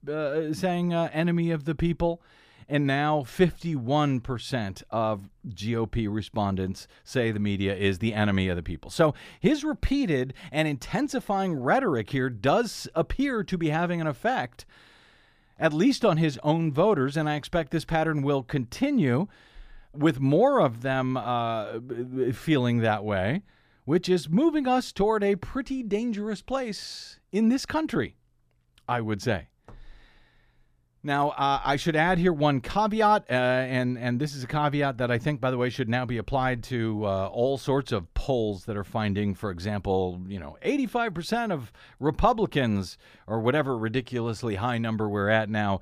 uh, saying uh, enemy of the people, and now 51 percent of GOP respondents say the media is the enemy of the people. So his repeated and intensifying rhetoric here does appear to be having an effect. At least on his own voters, and I expect this pattern will continue, with more of them uh, feeling that way, which is moving us toward a pretty dangerous place in this country, I would say. Now uh, I should add here one caveat, uh, and and this is a caveat that I think, by the way, should now be applied to uh, all sorts of. Polls that are finding, for example, you know, 85% of Republicans or whatever ridiculously high number we're at now,